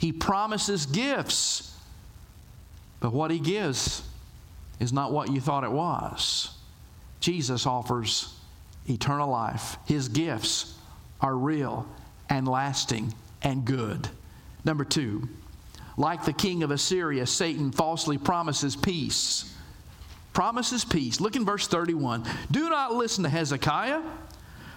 he promises gifts but what he gives is not what you thought it was. Jesus offers eternal life. His gifts are real and lasting and good. Number two, like the king of Assyria, Satan falsely promises peace. Promises peace. Look in verse 31. Do not listen to Hezekiah,